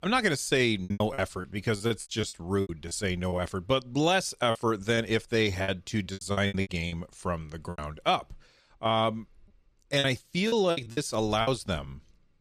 I'm not going to say no effort because that's just rude to say no effort, but less effort than if they had to design the game from the ground up, um, and I feel like this allows them